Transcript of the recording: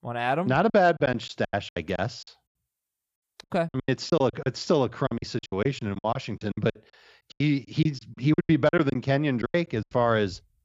want to add him? Not a bad bench stash, I guess. Okay. I mean, it's still a it's still a crummy situation in Washington, but he he's he would be better than Kenyon Drake as far as